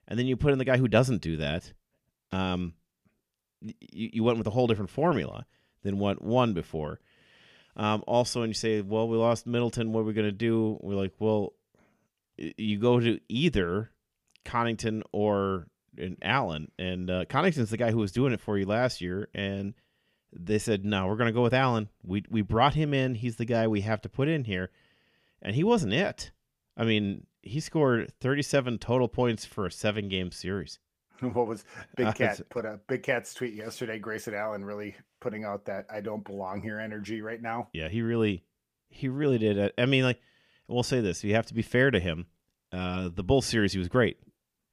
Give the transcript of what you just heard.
and then you put in the guy who doesn't do that. Um, y- you went with a whole different formula than what won before. Um, also, when you say, Well, we lost Middleton, what are we gonna do? We're like, Well, you go to either Connington or an Allen, and uh, Connington's the guy who was doing it for you last year. And they said no. We're going to go with Allen. We we brought him in. He's the guy we have to put in here, and he wasn't it. I mean, he scored 37 total points for a seven game series. What was Big uh, Cat put up? Big Cat's tweet yesterday: Grace and Allen really putting out that I don't belong here energy right now. Yeah, he really, he really did. I mean, like we'll say this: you have to be fair to him. Uh, the Bull series, he was great,